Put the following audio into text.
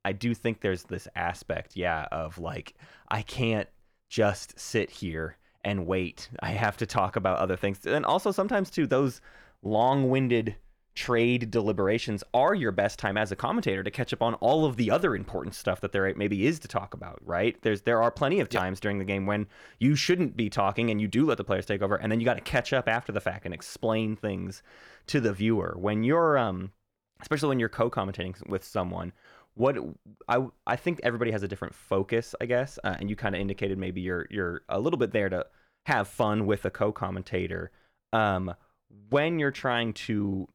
I do think there's this aspect, yeah, of like I can't just sit here and wait. I have to talk about other things. And also sometimes too, those long-winded trade deliberations are your best time as a commentator to catch up on all of the other important stuff that there maybe is to talk about. Right? There's there are plenty of times yeah. during the game when you shouldn't be talking, and you do let the players take over, and then you got to catch up after the fact and explain things to the viewer. When you're, um, especially when you're co-commentating with someone. What I, I think everybody has a different focus, I guess, uh, and you kind of indicated maybe you're you're a little bit there to have fun with a co-commentator um, when you're trying to